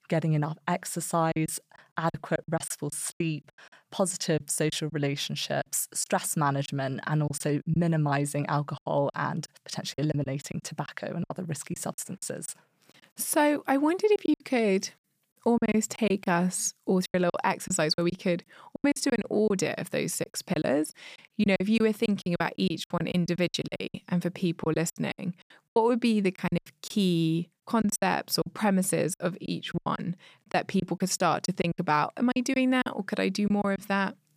getting enough exercise, adequate restful sleep, positive social relationships, stress management, and also minimizing alcohol and potentially eliminating tobacco and other risky substances. So, I wondered if you could. Almost take us all through a little exercise where we could almost do an audit of those six pillars. You know, if you were thinking about each one individually and for people listening, what would be the kind of key concepts or premises of each one that people could start to think about? Am I doing that or could I do more of that?